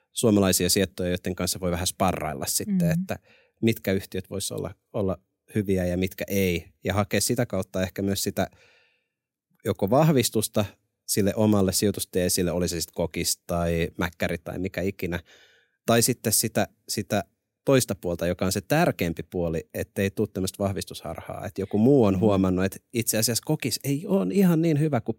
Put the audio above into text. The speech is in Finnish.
suomalaisia sijoittajia, joiden kanssa voi vähän sparrailla sitten, mm-hmm. että mitkä yhtiöt voisivat olla, olla hyviä ja mitkä ei. Ja hakea sitä kautta ehkä myös sitä joko vahvistusta sille omalle sijoitusteesille, oli se sitten kokis tai mäkkäri tai mikä ikinä, tai sitten sitä, sitä, toista puolta, joka on se tärkeämpi puoli, ettei ei tule vahvistusharhaa. Että joku muu on huomannut, että itse asiassa kokis ei ole ihan niin hyvä kuin